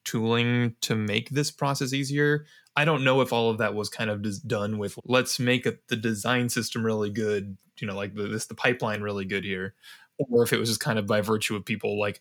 tooling to make this process easier i don't know if all of that was kind of just done with let's make a, the design system really good you know like the, this the pipeline really good here or if it was just kind of by virtue of people like